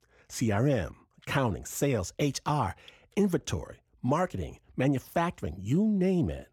CRM, accounting, sales, HR, inventory, marketing, manufacturing, you name it,